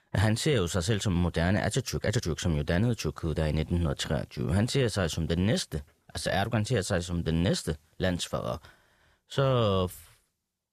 Og han ser jo sig selv som moderne Atatürk. Atatürk, som jo dannede Tyrkiet der i 1923. Han ser sig som den næste. Altså Erdogan ser sig som den næste landsfarer. Så